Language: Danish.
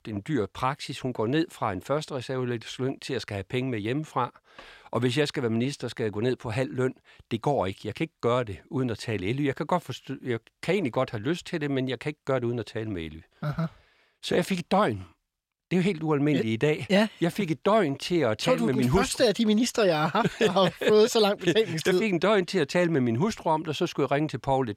en dyr praksis. Hun går ned fra en første reservelægtsløn til at skal have penge med hjemmefra. Og hvis jeg skal være minister, skal jeg gå ned på halv løn. Det går ikke. Jeg kan ikke gøre det uden at tale Elly. Jeg, kan godt forstø- jeg kan egentlig godt have lyst til det, men jeg kan ikke gøre det uden at tale med Elly. Så jeg fik et døgn, det er jo helt ualmindeligt ja, i dag. Ja. Jeg fik et døgn til at Tog tale du, at med min, min hustru. Så er af de minister, jeg har, der har fået så lang Jeg fik en døgn til at tale med min hustru om og så skulle jeg ringe til Paul